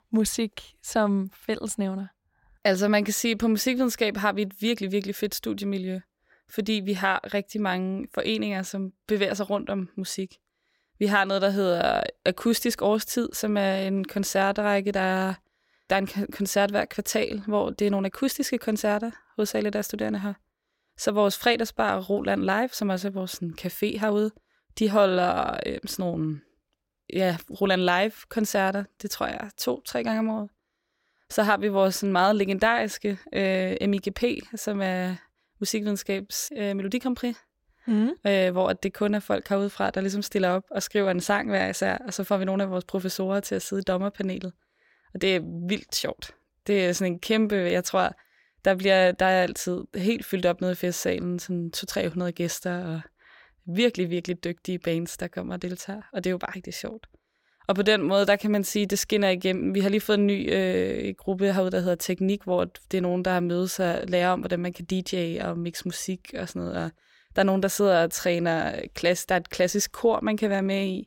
musik som fællesnævner? Altså man kan sige, at på musikvidenskab har vi et virkelig, virkelig fedt studiemiljø, fordi vi har rigtig mange foreninger, som bevæger sig rundt om musik. Vi har noget, der hedder Akustisk Årstid, som er en koncertrække, Der er, der er en koncert hver kvartal, hvor det er nogle akustiske koncerter, hovedsageligt der studerende har. Så vores fredagsbar, Roland Live, som også er vores sådan, café herude, de holder øh, sådan nogle ja, Roland Live-koncerter. Det tror jeg to-tre gange om året. Så har vi vores meget legendariske øh, MIGP, som er Musikvidenskabs øh, Melodikompris. Mm-hmm. Øh, hvor det kun er folk ud fra, der ligesom stiller op og skriver en sang hver især, og så får vi nogle af vores professorer til at sidde i dommerpanelet. Og det er vildt sjovt. Det er sådan en kæmpe, jeg tror, der, bliver, der er altid helt fyldt op med i festsalen, sådan 200-300 gæster, og virkelig, virkelig dygtige bands, der kommer og deltager. Og det er jo bare rigtig sjovt. Og på den måde, der kan man sige, det skinner igennem. Vi har lige fået en ny øh, gruppe herude, der hedder Teknik, hvor det er nogen, der har mødt sig og lærer om, hvordan man kan DJ og mix musik og sådan noget. Og der er nogen, der sidder og træner. Klasse. Der er et klassisk kor, man kan være med i.